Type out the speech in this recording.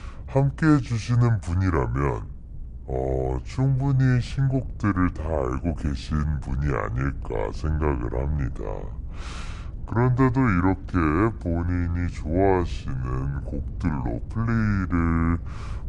함께 해주시는 분이라면 어 충분히 신곡들을 다 알고 계신 분이 아닐까 생각을 합니다. 그런데도 이렇게 본인이 좋아하시는 곡들로 플레이를